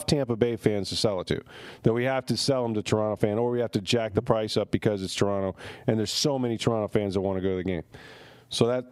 Tampa Bay fans to sell it to that we have to sell them to Toronto fan, or we have to jack the price up because it's Toronto, and there's so many Toronto fans that want to go to the game. so that